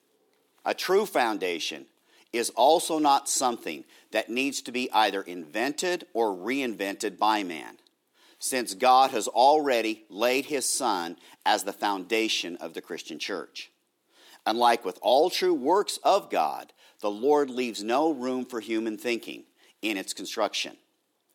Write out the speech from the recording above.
A true foundation is also not something that needs to be either invented or reinvented by man, since God has already laid His Son as the foundation of the Christian church. Unlike with all true works of God, the Lord leaves no room for human thinking in its construction.